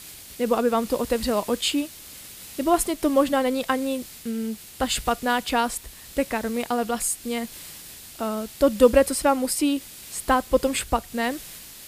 Nebo aby vám to otevřelo oči? Nebo vlastně to možná není ani mm, ta špatná část té karmy, ale vlastně uh, to dobré, co se vám musí stát po tom špatném,